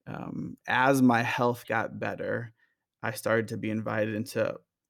Um, as my health got better, I started to be invited into